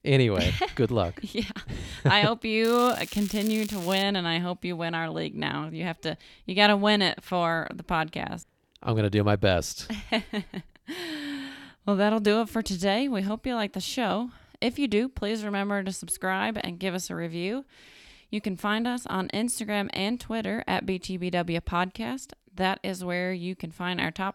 Anyway, good luck. Yeah, I hope you continue to win, and I hope you win our league. Now you have to, you got to win it for the podcast. I'm gonna do my best. well, that'll do it for today. We hope you like the show. If you do, please remember to subscribe and give us a review. You can find us on Instagram and Twitter at BTBW Podcast. That is where you can find our top